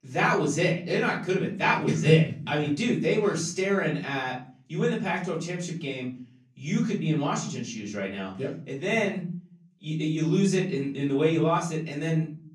That was it. It not could have been. That was it. I mean, dude, they were staring at you. Win the Pac-12 championship game, you could be in Washington's shoes right now. Yep. And then you, you lose it in, in the way you lost it, and then